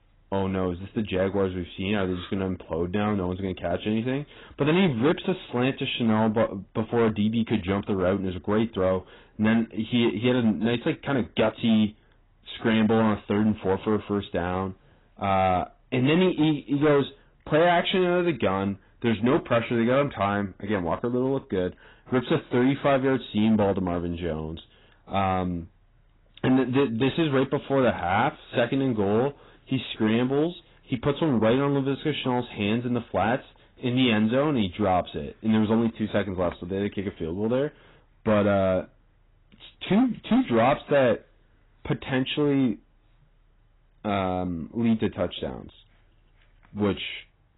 oh, no, is this the Jaguars we've seen? Are they just going to implode now? No one's going to catch anything. But then he rips a slant to Chanel before a DB could jump the route, and it was a great throw. And then he he had a nice, like, kind of gutsy scramble on a third and four for a first down. Uh, and then he, he, he goes, play action out of the gun. There's no pressure. They got on time. Again, Walker Little looked good. Rips a thirty-five-yard seam ball to Marvin Jones, um, and th- th- this is right before the half. Second and goal. He scrambles. He puts one right on Lavisca Chanel's hands in the flats in the end zone. And he drops it, and there was only two seconds left, so they had to kick a field goal there. But uh, it's two two drops that potentially um, lead to touchdowns, which